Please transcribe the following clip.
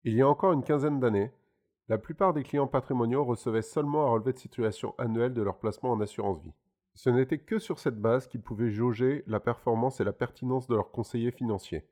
Il y a encore une quinzaine d'années, la plupart des clients patrimoniaux recevaient seulement un relevé de situation annuel de leur placement en assurance-vie. Ce n'était que sur cette base qu'ils pouvaient jauger la performance et la pertinence de leurs conseillers financiers.